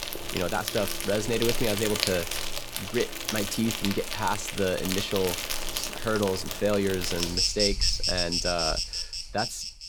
you know, that stuff resonated with me. I was able to grit my teeth and get past the initial hurdles and failures and mistakes. And uh, that's,